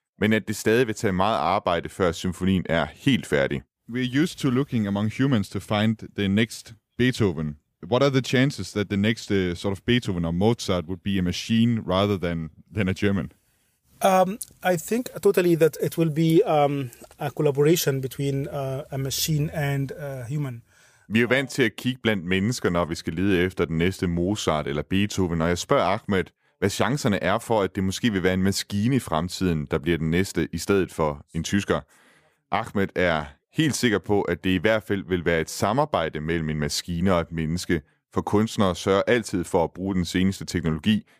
men at det stadig vil tage meget arbejde, før symfonien er helt færdig. Vi er used to looking among humans to find the next Beethoven. What are the chances that the next uh, sort of Beethoven or Mozart would be a machine rather than, than a German? Um, I think totally that it will be um, a collaboration between uh, a machine and a human. Vi er jo vant til at kigge blandt mennesker, når vi skal lede efter den næste Mozart eller Beethoven. Og jeg spørger Ahmed, hvad chancerne er for, at det måske vil være en maskine i fremtiden, der bliver den næste i stedet for en tysker. Ahmed er helt sikker på, at det i hvert fald vil være et samarbejde mellem en maskine og et menneske. For kunstnere sørger altid for at bruge den seneste teknologi,